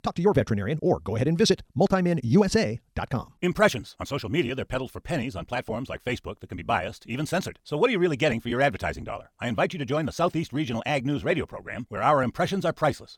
Talk to your veterinarian or go ahead and visit multimenusa.com. Impressions. On social media, they're peddled for pennies on platforms like Facebook that can be biased, even censored. So, what are you really getting for your advertising dollar? I invite you to join the Southeast Regional Ag News Radio program where our impressions are priceless,